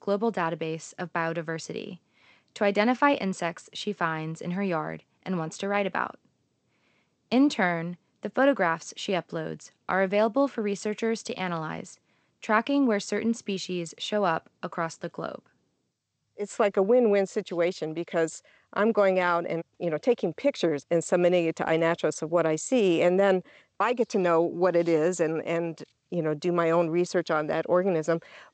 global database of biodiversity, to identify insects she finds in her yard and wants to write about. In turn, the photographs she uploads are available for researchers to analyze, tracking where certain species show up across the globe. It's like a win win situation because. I'm going out and, you know, taking pictures and submitting it to iNaturalist of what I see. And then I get to know what it is and, and, you know, do my own research on that organism.